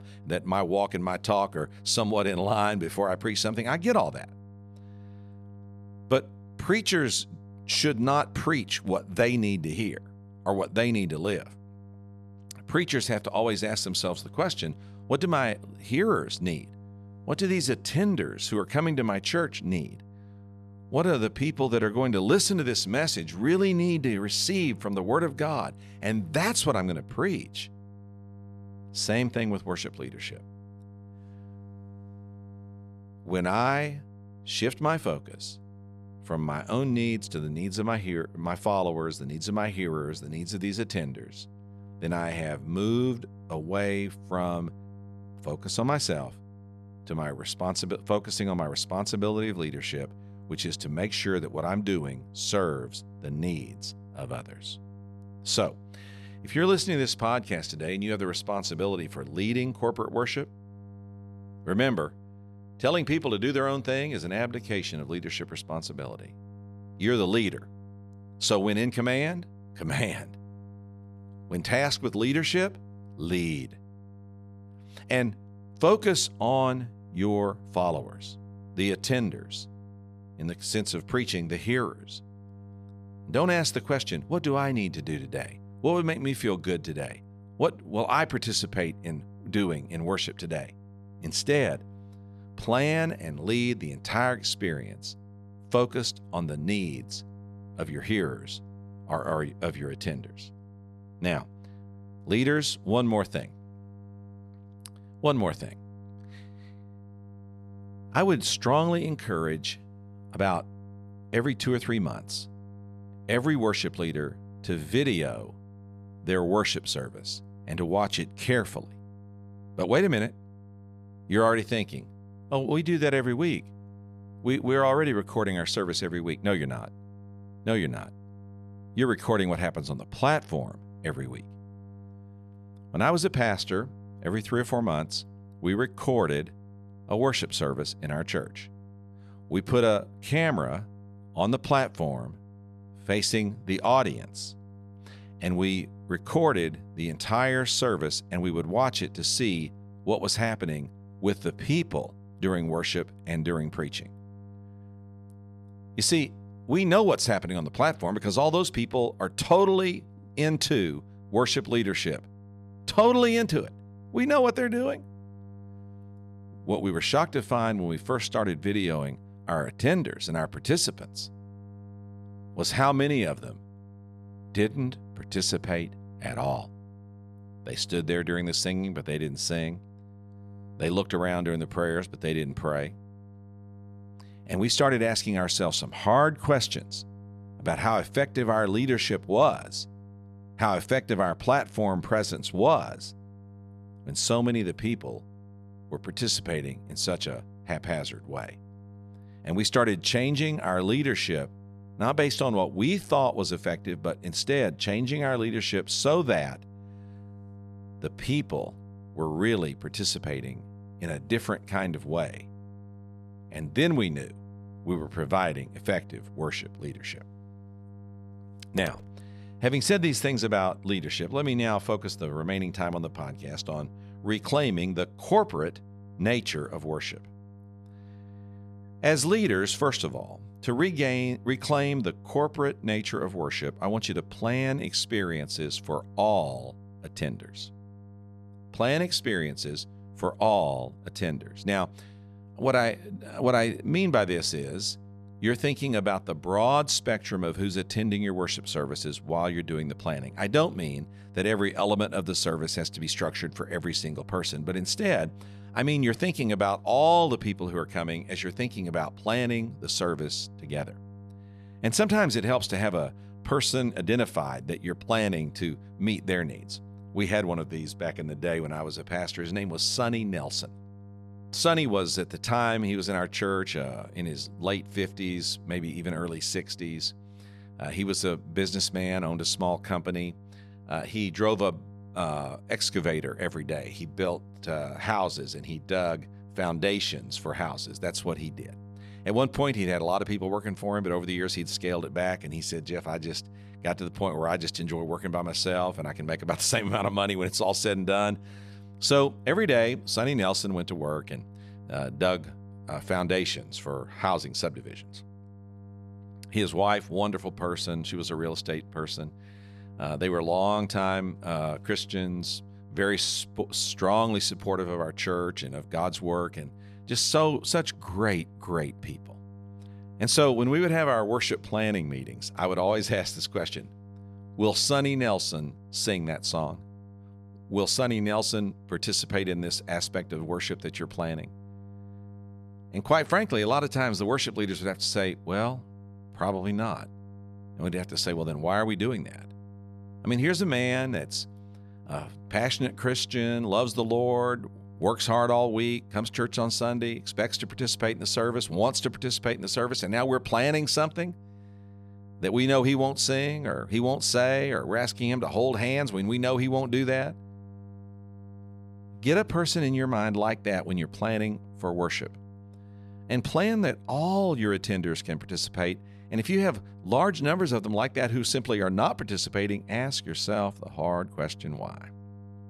that my walk and my talk are somewhat in line before I preach something. I get all that. But preachers should not preach what they need to hear or what they need to live. Preachers have to always ask themselves the question what do my hearers need? What do these attenders who are coming to my church need? what are the people that are going to listen to this message really need to receive from the word of god and that's what i'm going to preach same thing with worship leadership when i shift my focus from my own needs to the needs of my, hear- my followers the needs of my hearers the needs of these attenders then i have moved away from focus on myself to my responsi- focusing on my responsibility of leadership which is to make sure that what I'm doing serves the needs of others. So, if you're listening to this podcast today and you have the responsibility for leading corporate worship, remember telling people to do their own thing is an abdication of leadership responsibility. You're the leader. So, when in command, command. When tasked with leadership, lead. And focus on your followers, the attenders. In the sense of preaching the hearers, don't ask the question, What do I need to do today? What would make me feel good today? What will I participate in doing in worship today? Instead, plan and lead the entire experience focused on the needs of your hearers or of your attenders. Now, leaders, one more thing. One more thing. I would strongly encourage. About every two or three months, every worship leader to video their worship service and to watch it carefully. But wait a minute, you're already thinking, oh, we do that every week. We, we're already recording our service every week. No, you're not. No, you're not. You're recording what happens on the platform every week. When I was a pastor, every three or four months, we recorded a worship service in our church. We put a camera on the platform facing the audience and we recorded the entire service and we would watch it to see what was happening with the people during worship and during preaching. You see, we know what's happening on the platform because all those people are totally into worship leadership. Totally into it. We know what they're doing. What we were shocked to find when we first started videoing. Our attenders and our participants was how many of them didn't participate at all. They stood there during the singing, but they didn't sing. They looked around during the prayers, but they didn't pray. And we started asking ourselves some hard questions about how effective our leadership was, how effective our platform presence was, when so many of the people were participating in such a haphazard way. And we started changing our leadership, not based on what we thought was effective, but instead changing our leadership so that the people were really participating in a different kind of way. And then we knew we were providing effective worship leadership. Now, having said these things about leadership, let me now focus the remaining time on the podcast on reclaiming the corporate nature of worship. As leaders, first of all, to regain reclaim the corporate nature of worship, I want you to plan experiences for all attenders. Plan experiences for all attenders. Now, what I what I mean by this is you're thinking about the broad spectrum of who's attending your worship services while you're doing the planning. I don't mean that every element of the service has to be structured for every single person, but instead, I mean, you're thinking about all the people who are coming as you're thinking about planning the service together. And sometimes it helps to have a person identified that you're planning to meet their needs. We had one of these back in the day when I was a pastor. His name was Sonny Nelson. Sonny was, at the time he was in our church, in his late 50s, maybe even early 60s. He was a businessman, owned a small company. He drove a uh, excavator every day. He built uh, houses and he dug foundations for houses. That's what he did. At one point, he had a lot of people working for him, but over the years, he'd scaled it back. And he said, "Jeff, I just got to the point where I just enjoy working by myself, and I can make about the same amount of money when it's all said and done." So every day, Sonny Nelson went to work and uh, dug uh, foundations for housing subdivisions. His wife, wonderful person, she was a real estate person. Uh, they were longtime time uh, Christians, very sp- strongly supportive of our church and of God's work, and just so such great, great people. And so, when we would have our worship planning meetings, I would always ask this question: Will Sonny Nelson sing that song? Will Sonny Nelson participate in this aspect of worship that you're planning? And quite frankly, a lot of times the worship leaders would have to say, "Well, probably not," and we'd have to say, "Well, then why are we doing that?" I mean, here's a man that's a passionate Christian, loves the Lord, works hard all week, comes to church on Sunday, expects to participate in the service, wants to participate in the service, and now we're planning something that we know he won't sing or he won't say, or we're asking him to hold hands when we know he won't do that. Get a person in your mind like that when you're planning for worship and plan that all your attenders can participate and if you have large numbers of them like that who simply are not participating ask yourself the hard question why